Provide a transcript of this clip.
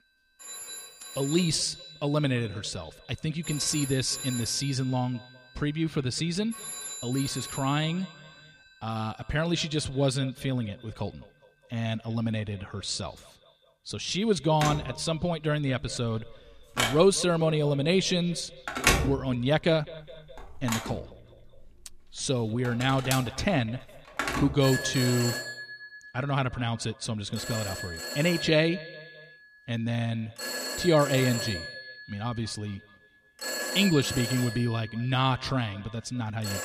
Elise. Eliminated herself. I think you can see this in the season long preview for the season. Elise is crying. Uh, apparently, she just wasn't feeling it with Colton and eliminated herself. So she was gone at some point during the episode. The Rose Ceremony eliminations were Onyeka and Nicole. So we are now down to 10 who go to, I don't know how to pronounce it, so I'm just going to spell it out for you NHA and then T R A N G. I mean obviously English speaking would be like na trang but that's not how you